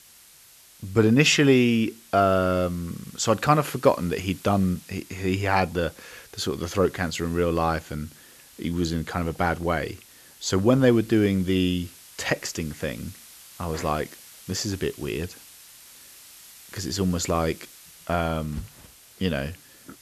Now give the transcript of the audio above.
but initially, um, so I'd kind of forgotten that he'd done. He, he had the, the sort of the throat cancer in real life, and he was in kind of a bad way. So, when they were doing the texting thing, I was like, this is a bit weird. Because it's almost like, um, you know,